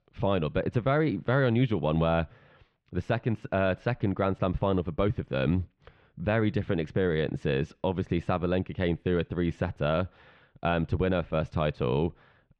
Final, but it's a very, very unusual one where the second uh, second Grand Slam final for both of them, very different experiences. Obviously, Savalenka came through a three setter um, to win her first title.